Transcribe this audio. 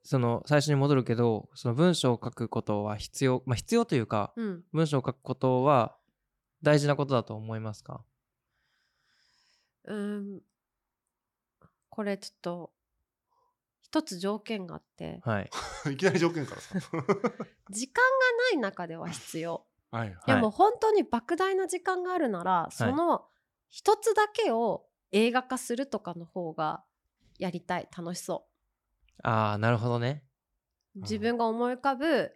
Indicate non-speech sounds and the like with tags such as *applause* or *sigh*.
その最初に戻るけどその文章を書くことは必要、まあ、必要というか、うん、文章を書くことは大うんこれちょっと一つ条件があって、はい、*laughs* いきなり条件からさ *laughs* 時間がない中では必要 *laughs*、はい、でも本当に莫大な時間があるなら、はい、その一つだけを映画化するとかの方がやりたい楽しそうあーなるほどね自分が思い浮かぶ